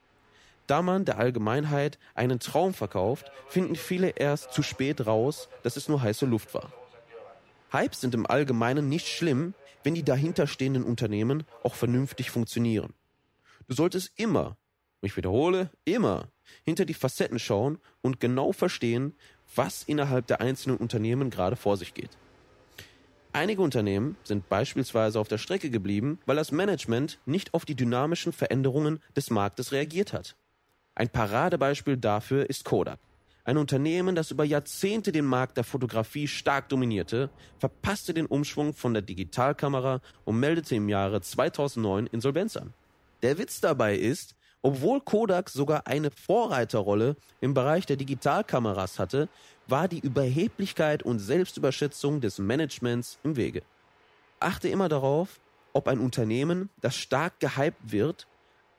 Da man der Allgemeinheit einen Traum verkauft, finden viele erst zu spät raus, dass es nur heiße Luft war. Hypes sind im Allgemeinen nicht schlimm, wenn die dahinterstehenden Unternehmen auch vernünftig funktionieren. Du solltest immer, ich wiederhole, immer hinter die Facetten schauen und genau verstehen, was innerhalb der einzelnen Unternehmen gerade vor sich geht. Einige Unternehmen sind beispielsweise auf der Strecke geblieben, weil das Management nicht auf die dynamischen Veränderungen des Marktes reagiert hat. Ein Paradebeispiel dafür ist Kodak. Ein Unternehmen, das über Jahrzehnte den Markt der Fotografie stark dominierte, verpasste den Umschwung von der Digitalkamera und meldete im Jahre 2009 Insolvenz an. Der Witz dabei ist, obwohl Kodak sogar eine Vorreiterrolle im Bereich der Digitalkameras hatte, war die Überheblichkeit und Selbstüberschätzung des Managements im Wege. Achte immer darauf, ob ein Unternehmen, das stark gehypt wird,